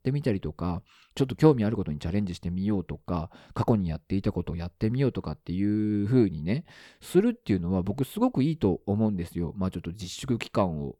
てみたりとか、ちょっと興味あることにチャレンジしてみようとか、過去にやっていたことをやってみようとかっていうふうにね、するっていうのは僕すごくいいと思うんですよ。まあちょっと実縮期間を。